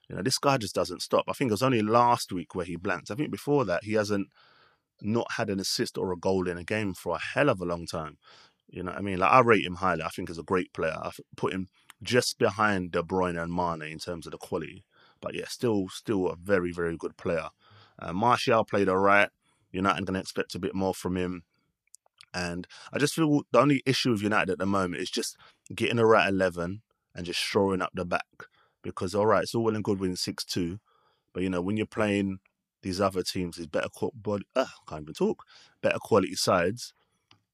You know this guy just doesn't stop. I think it was only last week where he blanked. I think before that he hasn't not had an assist or a goal in a game for a hell of a long time. You know what I mean? Like I rate him highly. I think he's a great player. I put him just behind De Bruyne and Mane in terms of the quality. But yeah, still, still a very, very good player. Uh, Martial played alright. United are going to expect a bit more from him. And I just feel the only issue with United at the moment is just getting the right eleven and just showing up the back. Because, all right, it's all well and good win 6 2. But, you know, when you're playing these other teams, these better quality, uh, can't even talk, better quality sides,